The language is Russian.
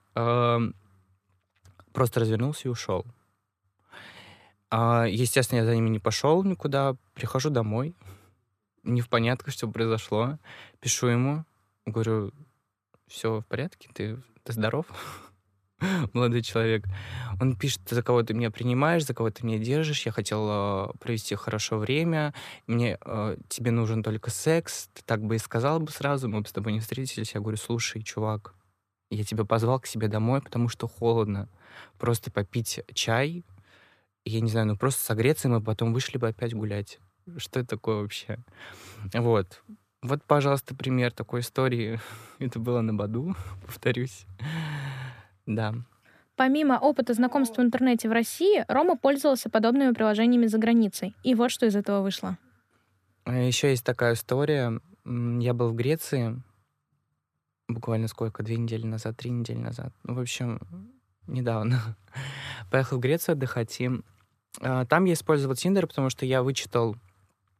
Просто развернулся и ушел. А, естественно я за ними не пошел никуда. Прихожу домой, не в понятно, что произошло. Пишу ему, говорю, все в порядке, ты, ты здоров, молодой человек. Он пишет, за кого ты меня принимаешь, за кого ты меня держишь. Я хотел э, провести хорошо время. Мне э, тебе нужен только секс. Ты так бы и сказал бы сразу, мы бы с тобой не встретились. Я говорю, слушай, чувак я тебя позвал к себе домой, потому что холодно. Просто попить чай, я не знаю, ну просто согреться, и мы потом вышли бы опять гулять. Что это такое вообще? Вот. Вот, пожалуйста, пример такой истории. Это было на Баду, повторюсь. Да. Помимо опыта знакомства в интернете в России, Рома пользовался подобными приложениями за границей. И вот что из этого вышло. Еще есть такая история. Я был в Греции, буквально сколько две недели назад, три недели назад, ну в общем недавно поехал в Грецию отдыхать. И, э, там я использовал Тиндер, потому что я вычитал